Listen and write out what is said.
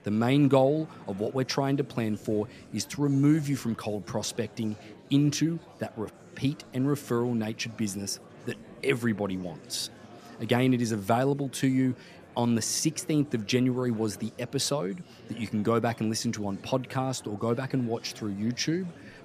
the main goal of what we're trying to plan for is to remove you from cold prospecting into that repeat and referral natured business that everybody wants. Again, it is available to you on the 16th of January. Was the episode that you can go back and listen to on podcast or go back and watch through YouTube.